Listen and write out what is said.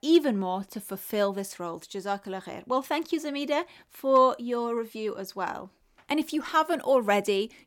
even more to fulfil this role. Jizakh khair. Well thank you, Zamida, for your review as well. And if you haven't already,